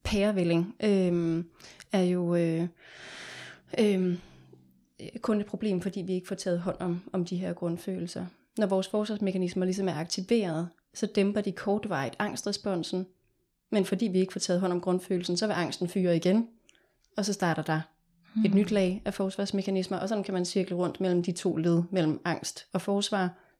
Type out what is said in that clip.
pærvilling øh, er jo øh, øh, kun et problem, fordi vi ikke får taget hånd om, om de her grundfølelser. Når vores forsvarsmekanismer ligesom er aktiveret, så dæmper de kortvejt angstresponsen, men fordi vi ikke får taget hånd om grundfølelsen, så vil angsten fyre igen. Og så starter der et nyt lag af forsvarsmekanismer, og sådan kan man cirkle rundt mellem de to led, mellem angst og forsvar,